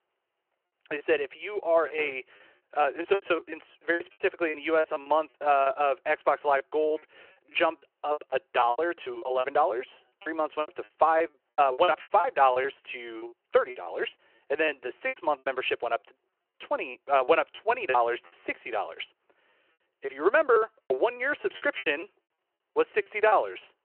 I um, said if you are a uh, so, so in very specifically in the US a month uh, of Xbox Live Gold jumped up a dollar to eleven dollars three months went up to five uh, went up five dollars to thirty dollars and then the six month membership went up to 20 uh, went up twenty dollars to sixty dollars. If you remember, a one year subscription was